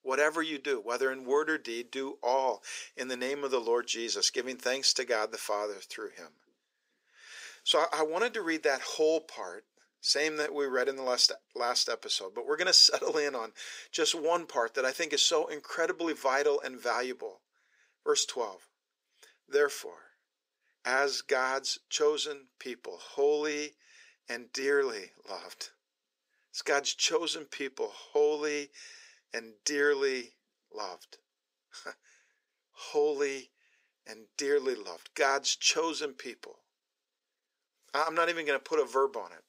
Whatever you do, whether in word or deed, do all in the name of the Lord Jesus, giving thanks to God the Father through Him. So I wanted to read that whole part, same that we read in the last last episode. But we're going to settle in on just one part that I think is so incredibly vital and valuable. Verse twelve. Therefore, as God's chosen people, holy and dearly loved, as God's chosen people, holy. And dearly loved. holy and dearly loved. God's chosen people. I'm not even going to put a verb on it.